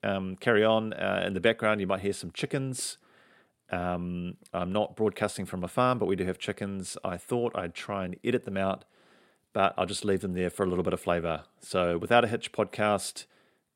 carry on uh, in the background you might hear some chickens um, I'm not broadcasting from a farm, but we do have chickens. I thought I'd try and edit them out, but I'll just leave them there for a little bit of flavor. So, without a hitch podcast,